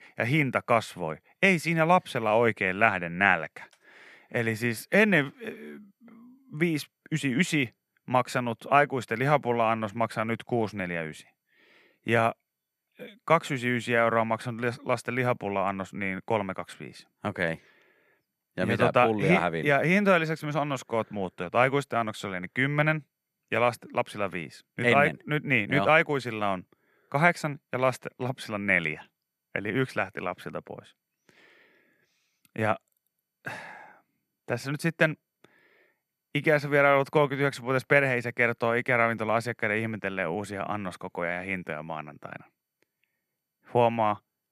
ja hinta kasvoi. Ei siinä lapsella oikein lähde nälkä. Eli siis ennen 599 maksanut aikuisten lihapulla annos maksaa nyt 649. Ja 299 euroa maksanut lasten lihapulla annos, niin 325. Okei. Okay. Ja, ja mitä tuota, pullia tuli? Hi- ja hintojen lisäksi myös annoskoot muuttuivat. Aikuisten annos oli niin 10. Ja last, lapsilla viisi. nyt ai, nyt niin, nyt Joo. aikuisilla on kahdeksan ja last, lapsilla neljä. Eli yksi lähti lapsilta pois. Ja tässä nyt sitten ikässä vierailut 39-vuotias perhe, kertoo ikäravintolan asiakkaille ihmetelleen uusia annoskokoja ja hintoja maanantaina. Huomaa